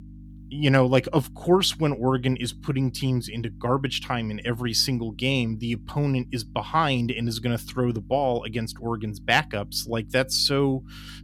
you know, like, of course, when Oregon is putting teams into garbage time in every single game, the opponent is behind and is going to throw the ball against Oregon's backups. Like, that's so